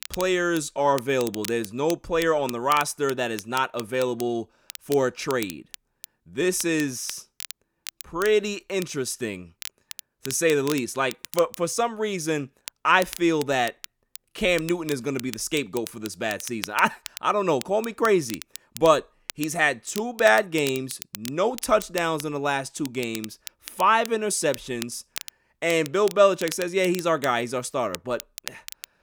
players are available there's no player on the roster that is not available for a trade this is pretty interesting to say the least like for, for some reason i feel that cam newton is going to be the scapegoat for this bad season i, I don't know call me crazy but He's had two bad games, no touchdowns in the last two games, five interceptions. And Bill Belichick says, Yeah, he's our guy, he's our starter. But